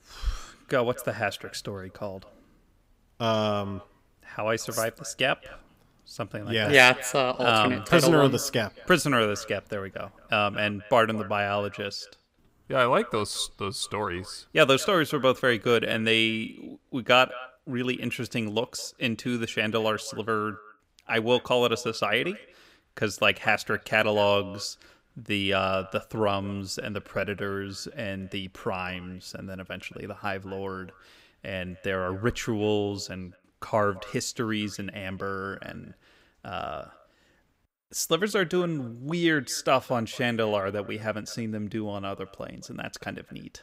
God, what's the Hashtag story called? Um, How I Survived S- the Skep? Something like yeah. that. Yeah, it's uh alternate. Um, title. Prisoner of the Skep. Prisoner of the Skep, there we go. Um, and Barton the Biologist. Yeah, I like those those stories. Yeah, those stories were both very good, and they we got really interesting looks into the Chandelar Sliver, I will call it a society. 'Cause like Hastur catalogs the uh, the thrums and the predators and the primes and then eventually the Hive Lord and there are rituals and carved histories in Amber and uh... Slivers are doing weird stuff on Chandelar that we haven't seen them do on other planes, and that's kind of neat.